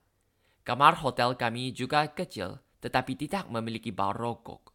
Kamar hotel kami juga kecil, tetapi tidak memiliki bar rokok.